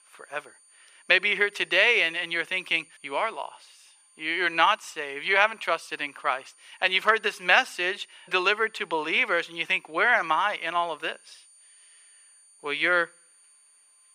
forever. Maybe you're here today and, and you're thinking, you are lost. You're not saved. You haven't trusted in Christ. And you've heard this message delivered to believers and you think, where am I in all of this? Well, you're